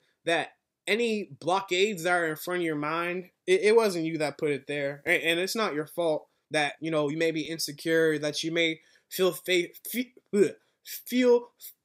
that any blockades that are in front of your mind, it, it wasn't you that put it there, and, and it's not your fault that you know you may be insecure, that you may feel fe- feel